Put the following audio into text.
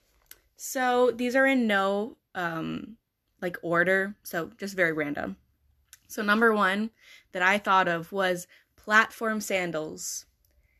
so, these are in no, um, like, order, so, just very random. So number 1 that I thought of was platform sandals.